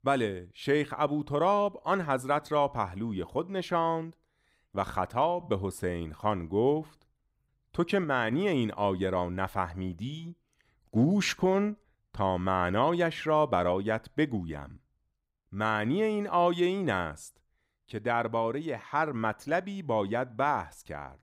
بله شیخ ابو تراب آن حضرت را پهلوی خود نشاند و خطاب به حسین خان گفت تو که معنی این آیه را نفهمیدی گوش کن تا معنایش را برایت بگویم معنی این آیه این است که درباره هر مطلبی باید بحث